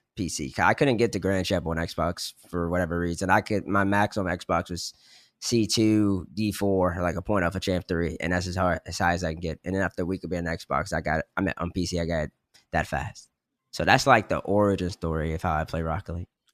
PC. I couldn't get to grand champ on Xbox for whatever reason. I could my max on Xbox was c2 d4 like a point off a champ three and that's as hard as high as i can get and then after we could be on xbox i got i'm I mean, on pc i got it that fast so that's like the origin story of how i play Rocket